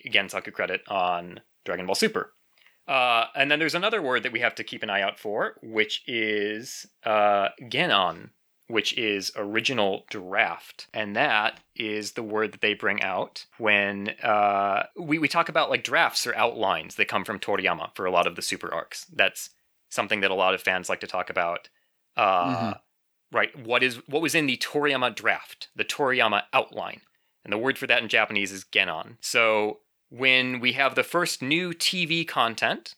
Gensaku credit on Dragon Ball Super. Uh, and then there's another word that we have to keep an eye out for, which is uh, Genon, which is original draft. And that is the word that they bring out when uh, we, we talk about like drafts or outlines that come from Toriyama for a lot of the Super arcs. That's something that a lot of fans like to talk about uh, mm-hmm right what, is, what was in the toriyama draft the toriyama outline and the word for that in japanese is genon so when we have the first new tv content